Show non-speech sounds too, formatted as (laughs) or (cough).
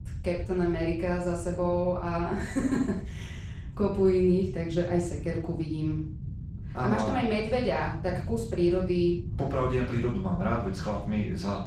Captain America za sebou a (laughs) kopu iných, takže aj sekerku vidím. A Aha, máš tam ale... aj medveďa, tak kus prírody... Popravde ja prírodu mám rád, veď s chlapmi za